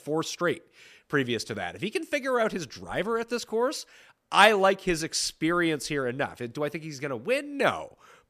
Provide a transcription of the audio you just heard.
four straight previous to that. If he can figure out his driver at this course, I like his experience here enough. Do I think he's going to win? No,